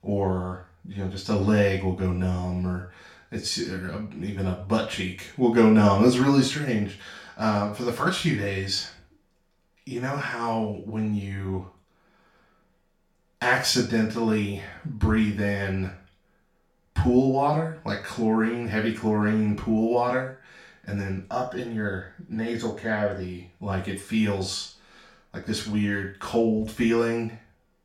or you know, just a leg will go numb, or it's or a, even a butt cheek will go numb. It was really strange. Um, for the first few days, you know how when you accidentally breathe in pool water, like chlorine, heavy chlorine pool water, and then up in your nasal cavity, like it feels like this weird cold feeling